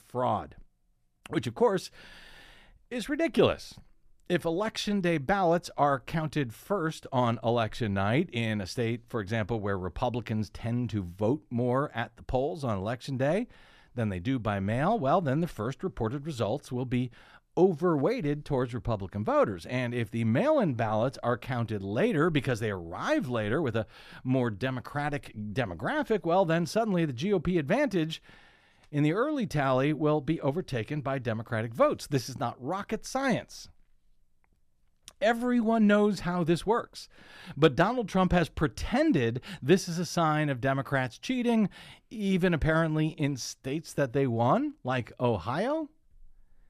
fraud, which of course is ridiculous. If election day ballots are counted first on election night in a state, for example, where Republicans tend to vote more at the polls on election day than they do by mail, well, then the first reported results will be. Overweighted towards Republican voters. And if the mail in ballots are counted later because they arrive later with a more Democratic demographic, well, then suddenly the GOP advantage in the early tally will be overtaken by Democratic votes. This is not rocket science. Everyone knows how this works. But Donald Trump has pretended this is a sign of Democrats cheating, even apparently in states that they won, like Ohio.